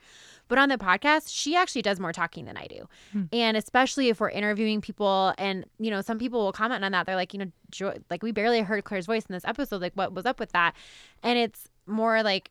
But on the podcast, she actually does more talking than I do. Hmm. And especially if we're interviewing people and you know, some people will comment on that. They're like, you know, Joy like we barely heard Claire's voice in this episode. Like, what was up with that? And it's more like,